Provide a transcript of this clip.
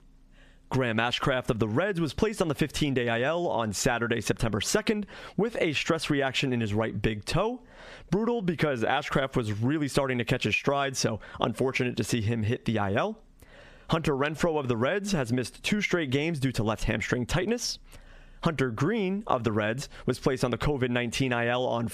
Graham Ashcraft of the Reds was placed on the 15-day IL on Saturday, September 2nd, with a stress reaction in his right big toe. Brutal because Ashcraft was really starting to catch his stride, so unfortunate to see him hit the IL. Hunter Renfro of the Reds has missed two straight games due to left hamstring tightness. Hunter Green of the Reds was placed on the COVID 19 IL on